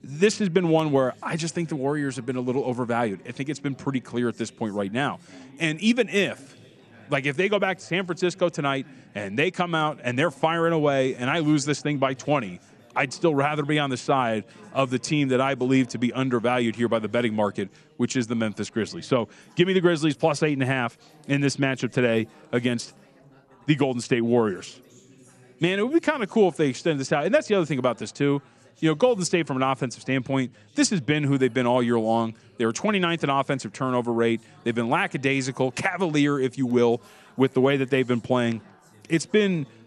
this has been one where I just think the Warriors have been a little overvalued. I think it's been pretty clear at this point right now. And even if. Like, if they go back to San Francisco tonight and they come out and they're firing away and I lose this thing by 20, I'd still rather be on the side of the team that I believe to be undervalued here by the betting market, which is the Memphis Grizzlies. So, give me the Grizzlies plus eight and a half in this matchup today against the Golden State Warriors. Man, it would be kind of cool if they extended this out. And that's the other thing about this, too. You know, Golden State, from an offensive standpoint, this has been who they've been all year long. They were 29th in offensive turnover rate. They've been lackadaisical, cavalier, if you will, with the way that they've been playing. It's been,